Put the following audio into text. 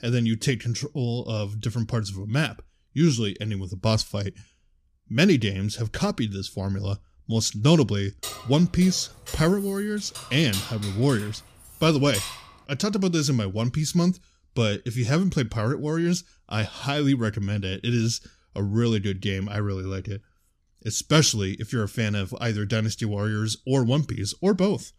and then you take control of different parts of a map, usually ending with a boss fight. Many games have copied this formula, most notably One Piece, Pirate Warriors, and Hybrid Warriors. By the way, I talked about this in my One Piece month, but if you haven't played Pirate Warriors, I highly recommend it. It is a really good game, I really like it. Especially if you're a fan of either Dynasty Warriors or One Piece, or both